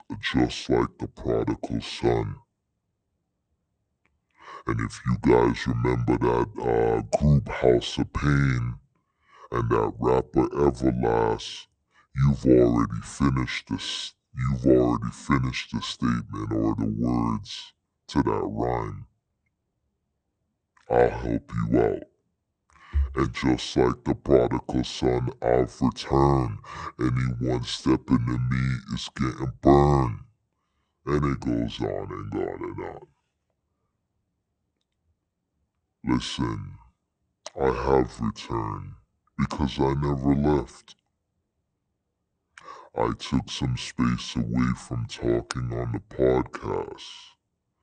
Just Like the Prodigal Son. And if you guys remember that uh, group House of Pain and that rapper Everlast, You've already finished the you've already finished the statement or the words to that rhyme. I'll help you out, and just like the prodigal son, I've returned. Anyone stepping to me is getting burned, and it goes on and on and on. Listen, I have returned because I never left. I took some space away from talking on the podcast